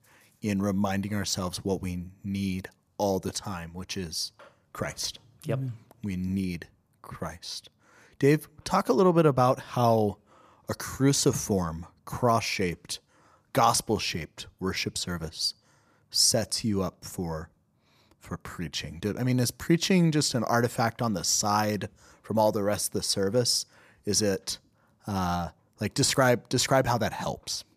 in reminding ourselves what we need all the time which is christ yep we need christ dave talk a little bit about how a cruciform cross-shaped gospel-shaped worship service sets you up for for preaching, Do, I mean, is preaching just an artifact on the side from all the rest of the service? Is it uh, like describe describe how that helps?